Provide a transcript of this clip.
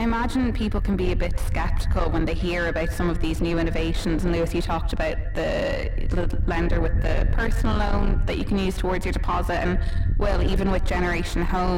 imagine people can be a bit skeptical when they hear about some of these new innovations. And Lewis, you talked about the lender with the personal loan that you can use towards your deposit. And well, even with Generation